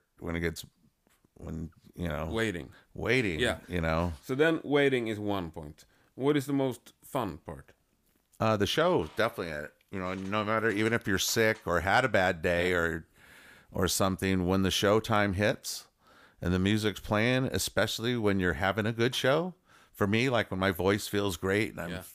when it gets when. You know, waiting, waiting. Yeah, you know. So then, waiting is one point. What is the most fun part? Uh The show, definitely. You know, no matter even if you're sick or had a bad day or, or something, when the show time hits and the music's playing, especially when you're having a good show. For me, like when my voice feels great and I'm yeah.